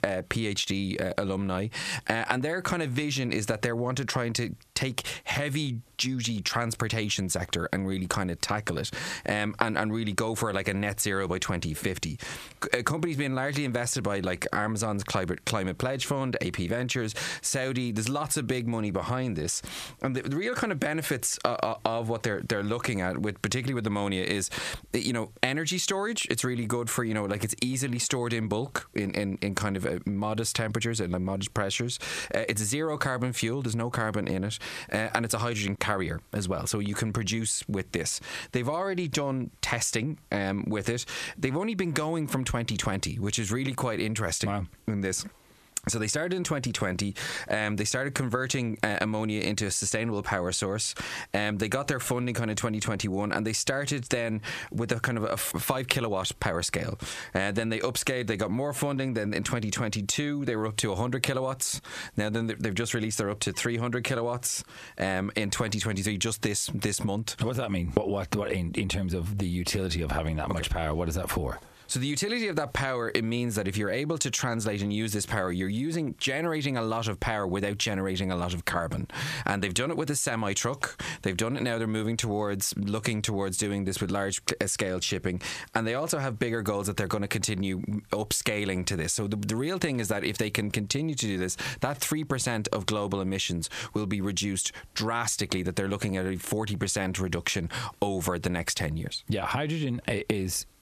uh, PhD uh, alumni, uh, and their kind of vision is that they're wanted trying to take heavy. Duty transportation sector and really kind of tackle it, um, and and really go for like a net zero by twenty Companies being largely invested by like Amazon's Climate Pledge Fund, AP Ventures, Saudi. There's lots of big money behind this, and the real kind of benefits of what they're they're looking at with particularly with ammonia is you know energy storage it's really good for you know like it's easily stored in bulk in in, in kind of modest temperatures and like modest pressures uh, it's zero carbon fuel there's no carbon in it uh, and it's a hydrogen carrier as well so you can produce with this they've already done testing um, with it they've only been going from 2020 which is really quite interesting wow. in this so they started in 2020. and um, they started converting uh, ammonia into a sustainable power source. and um, they got their funding kind of 2021 and they started then with a kind of a f- 5 kilowatt power scale. And uh, then they upscaled, they got more funding then in 2022 they were up to 100 kilowatts. Now then they've just released they're up to 300 kilowatts um, in 2023 just this this month. What does that mean? What what, what in, in terms of the utility of having that okay. much power? What is that for? So the utility of that power it means that if you're able to translate and use this power, you're using generating a lot of power without generating a lot of carbon. And they've done it with a semi truck. They've done it now. They're moving towards looking towards doing this with large scale shipping. And they also have bigger goals that they're going to continue upscaling to this. So the, the real thing is that if they can continue to do this, that three percent of global emissions will be reduced drastically. That they're looking at a forty percent reduction over the next ten years. Yeah, hydrogen is.